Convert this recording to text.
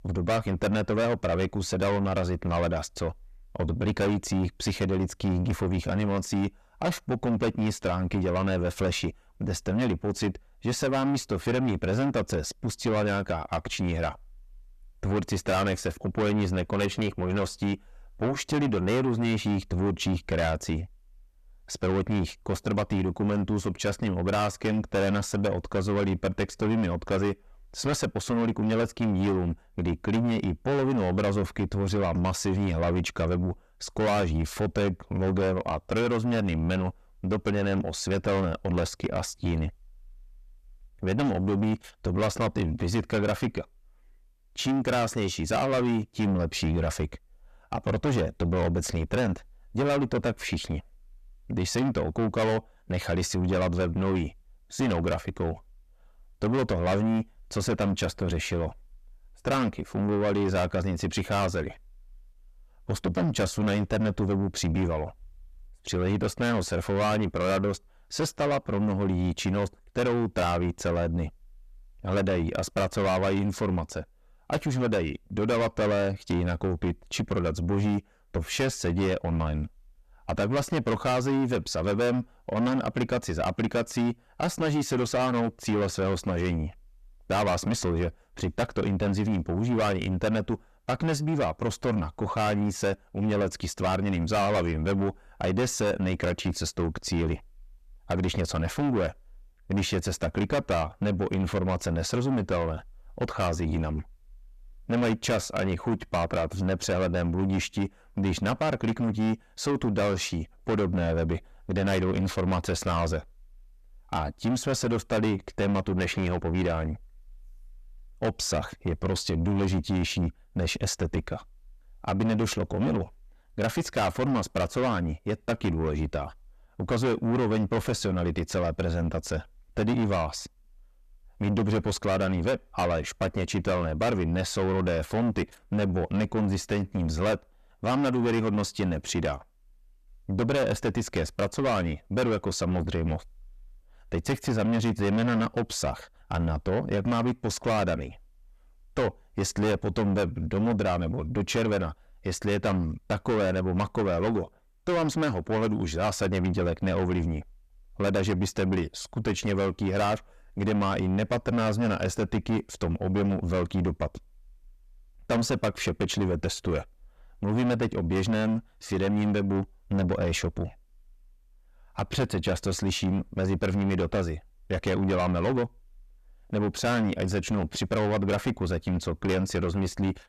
V dobách internetového pravěku se dalo narazit na ledasco. Od blikajících psychedelických gifových animací až po kompletní stránky dělané ve Flashi, kde jste měli pocit, že se vám místo firemní prezentace spustila nějaká akční hra. Tvůrci stránek se v upojení z nekonečných možností pouštěli do nejrůznějších tvůrčích kreací. Z prvotních kostrbatých dokumentů s občasným obrázkem, které na sebe odkazovaly pretextovými odkazy, jsme se posunuli k uměleckým dílům, kdy klidně i polovinu obrazovky tvořila masivní hlavička webu s koláží fotek, logem a trojrozměrným menu doplněném o světelné odlesky a stíny. V jednom období to byla snad i vizitka grafika. Čím krásnější záhlaví, tím lepší grafik. A protože to byl obecný trend, dělali to tak všichni. Když se jim to okoukalo, nechali si udělat web nový, s jinou grafikou. To bylo to hlavní, co se tam často řešilo. Stránky fungovaly, zákazníci přicházeli. Postupem času na internetu webu přibývalo. Příležitostného surfování pro radost se stala pro mnoho lidí činnost, kterou tráví celé dny. Hledají a zpracovávají informace. Ať už hledají dodavatele, chtějí nakoupit či prodat zboží, to vše se děje online. A tak vlastně procházejí web za webem, online aplikaci za aplikací a snaží se dosáhnout cíle svého snažení. Dává smysl, že při takto intenzivním používání internetu pak nezbývá prostor na kochání se umělecky stvárněným záhlavím webu a jde se nejkratší cestou k cíli. A když něco nefunguje, když je cesta klikatá nebo informace nesrozumitelné, odchází jinam. Nemají čas ani chuť pátrat v nepřehledném bludišti, když na pár kliknutí jsou tu další podobné weby, kde najdou informace snáze. A tím jsme se dostali k tématu dnešního povídání. Obsah je prostě důležitější než estetika. Aby nedošlo k omilu, grafická forma zpracování je taky důležitá. Ukazuje úroveň profesionality celé prezentace. Tedy i vás. Mít dobře poskládaný web, ale špatně čitelné barvy, nesourodé fonty nebo nekonzistentní vzhled vám na důvěryhodnosti nepřidá. Dobré estetické zpracování beru jako samozřejmost. Teď se chci zaměřit zejména na obsah a na to, jak má být poskládaný. To, jestli je potom web do modrá nebo do červená, jestli je tam takové nebo makové logo, to vám z mého pohledu už zásadně výdělek neovlivní. Hleda, že byste byli skutečně velký hráč, kde má i nepatrná změna estetiky v tom objemu velký dopad. Tam se pak vše pečlivě testuje. Mluvíme teď o běžném, firemním webu nebo e-shopu. A přece často slyším mezi prvními dotazy, jaké uděláme logo, nebo přání, ať začnu připravovat grafiku, zatímco klient si rozmyslí,